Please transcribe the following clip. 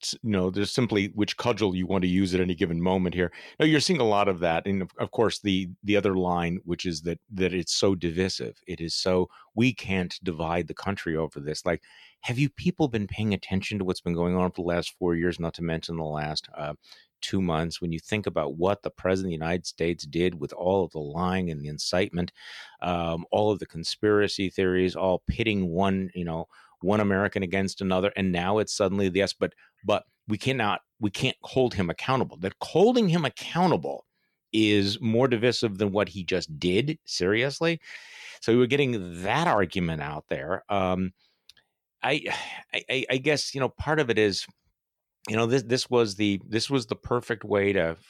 know there's simply which cudgel you want to use at any given moment here now you're seeing a lot of that and of course the the other line which is that that it's so divisive it is so we can't divide the country over this like have you people been paying attention to what's been going on for the last four years not to mention the last uh Two months. When you think about what the president of the United States did with all of the lying and the incitement, um, all of the conspiracy theories, all pitting one you know one American against another, and now it's suddenly yes, but but we cannot we can't hold him accountable. That holding him accountable is more divisive than what he just did. Seriously, so we're getting that argument out there. Um, I, I I guess you know part of it is. You know this. This was the this was the perfect way to